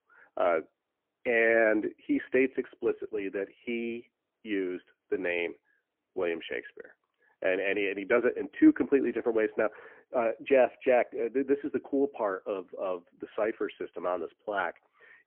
uh and he states explicitly that he used the name William Shakespeare and and he, and he does it in two completely different ways now uh, Jeff Jack uh, th- this is the cool part of, of the cipher system on this plaque